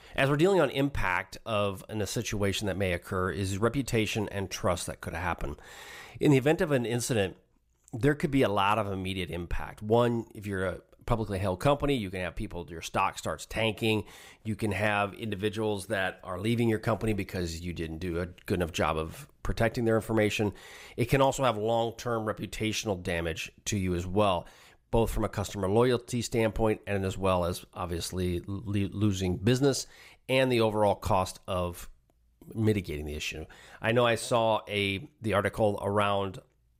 as we're dealing on impact of in a situation that may occur is reputation and trust that could happen in the event of an incident there could be a lot of immediate impact. One, if you're a publicly held company, you can have people your stock starts tanking. You can have individuals that are leaving your company because you didn't do a good enough job of protecting their information. It can also have long-term reputational damage to you as well, both from a customer loyalty standpoint and as well as obviously losing business and the overall cost of mitigating the issue. I know I saw a the article around